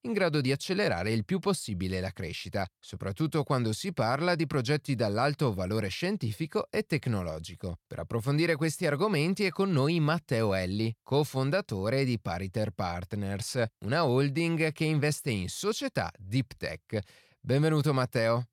in grado di accelerare il più possibile la crescita, soprattutto quando si parla di progetti dall'alto valore scientifico e Tecnologico. Per approfondire questi argomenti è con noi Matteo Elli, cofondatore di Pariter Partners, una holding che investe in società deep tech. Benvenuto Matteo.